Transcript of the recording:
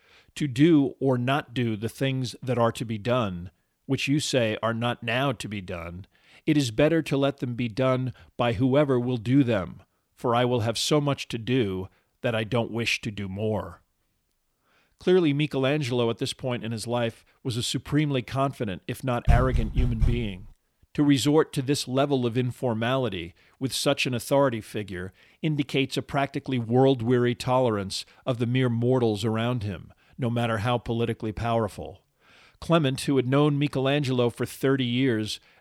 To do or not do the things that are to be done, which you say are not now to be done, it is better to let them be done by whoever will do them, for I will have so much to do that I don't wish to do more. Clearly, Michelangelo at this point in his life was a supremely confident, if not arrogant, human being. To resort to this level of informality with such an authority figure indicates a practically world-weary tolerance of the mere mortals around him, no matter how politically powerful. Clement, who had known Michelangelo for thirty years